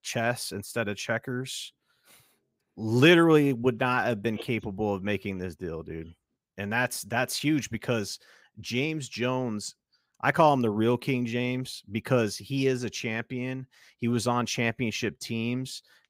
chess instead of checkers, literally would not have been capable of making this deal, dude. And that's that's huge because James Jones. I call him the real King James because he is a champion. He was on championship teams.